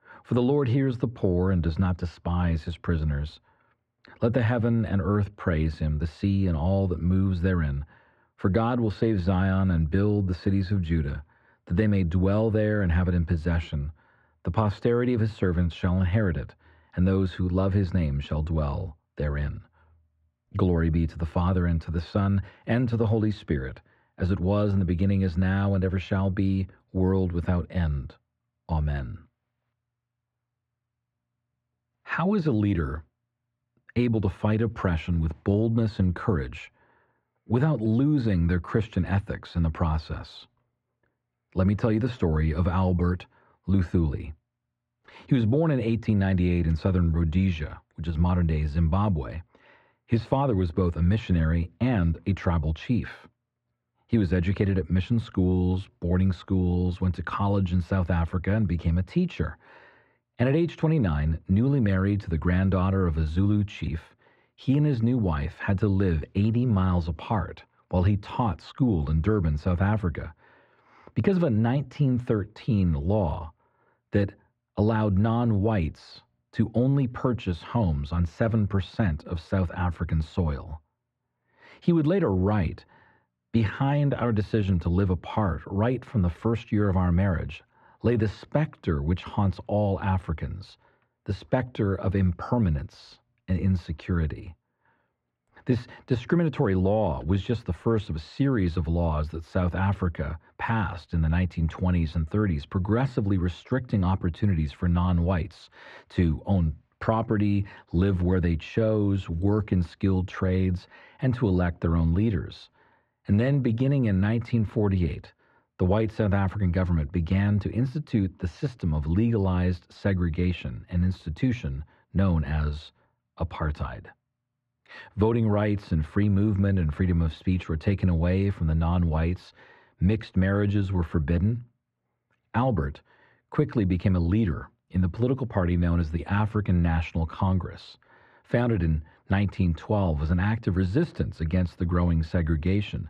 For the Lord hears the poor and does not despise his prisoners. Let the heaven and earth praise him, the sea and all that moves therein. For God will save Zion and build the cities of Judah, that they may dwell there and have it in possession. The posterity of his servants shall inherit it, and those who love his name shall dwell therein. Glory be to the Father, and to the Son, and to the Holy Spirit, as it was in the beginning, is now, and ever shall be, world without end. Amen. How is a leader able to fight oppression with boldness and courage without losing their Christian ethics in the process? Let me tell you the story of Albert Luthuli. He was born in 1898 in southern Rhodesia, which is modern day Zimbabwe. His father was both a missionary and a tribal chief. He was educated at mission schools, boarding schools, went to college in South Africa, and became a teacher. And at age 29, newly married to the granddaughter of a Zulu chief, he and his new wife had to live 80 miles apart while he taught school in Durban, South Africa, because of a 1913 law that allowed non whites to only purchase homes on 7% of South African soil. He would later write Behind our decision to live apart right from the first year of our marriage, Lay the specter which haunts all Africans, the specter of impermanence and insecurity. This discriminatory law was just the first of a series of laws that South Africa passed in the 1920s and 30s, progressively restricting opportunities for non whites to own property, live where they chose, work in skilled trades, and to elect their own leaders. And then beginning in 1948, the white South African government began to institute the system of legalized segregation, an institution known as apartheid. Voting rights and free movement and freedom of speech were taken away from the non whites, mixed marriages were forbidden. Albert quickly became a leader in the political party known as the African National Congress, founded in 1912 as an act of resistance against the growing segregation.